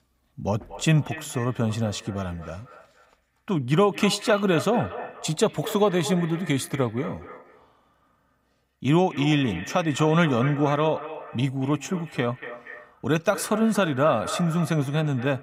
멋진 복서로 변신하시기 바랍니다. 또 이렇게 시작을 해서 진짜 복수가 되시는 분들도 계시더라고요. 1521님, 차디 저 오늘 연구하러 미국으로 출국해요. 올해 딱 서른 살이라 싱숭생숭 했는데,